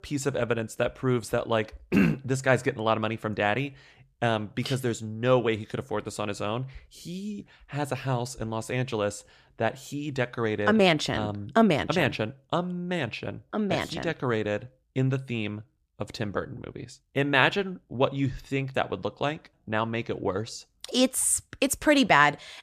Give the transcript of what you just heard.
piece of evidence that proves that, like, this guy's getting a lot of money from daddy um, because there's no way he could afford this on his own. He has a house in Los Angeles that he decorated a mansion, um, a mansion, a mansion, a mansion, a mansion. That he decorated in the theme of Tim Burton movies. Imagine what you think that would look like. Now, make it worse. It's it's pretty bad.